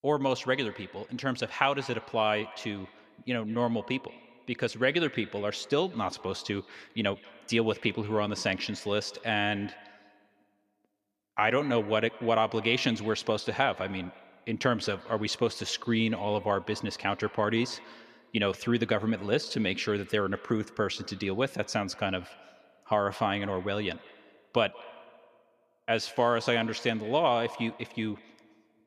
uh, or most regular people. In terms of how does it apply to you know normal people? Because regular people are still not supposed to you know deal with people who are on the sanctions list, and I don't know what it, what obligations we're supposed to have. I mean, in terms of are we supposed to screen all of our business counterparties? you know through the government list to make sure that they're an approved person to deal with that sounds kind of horrifying and orwellian but as far as i understand the law if you if you